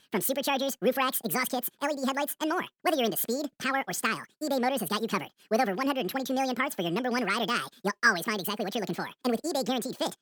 from superchargers, roof racks, exhaust kits, LED headlights, and more. Whether you're into speed, power, or style, eBay Motors has got you covered. With over 122 million parts for your number one ride or die, you'll always find exactly what you're looking for. And with eBay Guaranteed Fit,